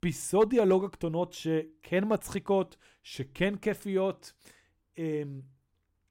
דיאלוג הקטנות שכן מצחיקות, שכן כיפיות.